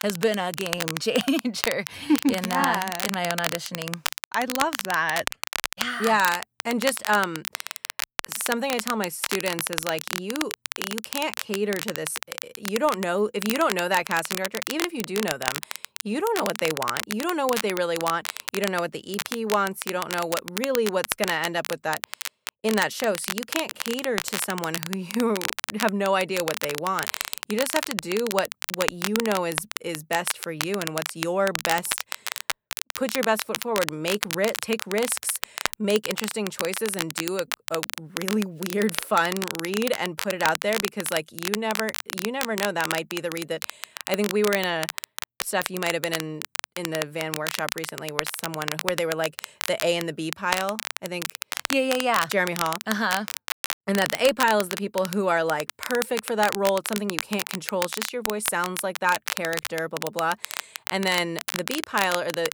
has been a game changer in yeah. uh, in my own auditioning i love that yeah, yeah. and just um, something i tell my students is like you you can't cater to this you don't know if you don't know that casting director even if you do know them you don't know what they want you don't know what they really want you don't know what the ep wants you don't know what really what's going to end up with that in that show so you can't cater to someone who you have no idea what they want you just have to do what what you know is is best for you and what's your best put your best foot forward make ri- take risks make interesting choices and do a, a really weird fun read and put it out there because like you never you never know that might be the read that i think we were in a stuff you might have been in in the van workshop recently where someone where they were like the a and the b pile i think yeah yeah yeah jeremy hall uh-huh and that the A pile is the people who are like perfect for that role it's something you can't control it's just your voice sounds like that character blah blah blah and then the B pile are the